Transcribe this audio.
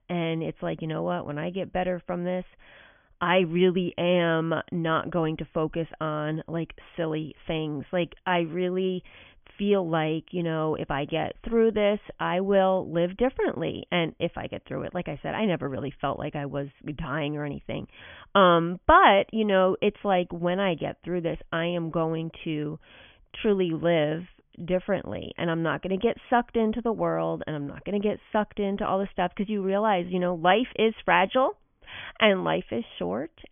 And it's like you know what? When I get better from this. I really am not going to focus on like silly things. Like I really feel like you know, if I get through this, I will live differently. And if I get through it, like I said, I never really felt like I was dying or anything. Um, but you know, it's like when I get through this, I am going to truly live differently, and I'm not going to get sucked into the world, and I'm not going to get sucked into all this stuff. Because you realize, you know, life is fragile and life is short